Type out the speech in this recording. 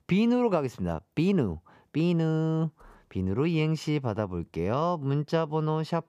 비누로 가겠습니다. 비누 비누. 비누로 이행시 받아볼게요. 문자번호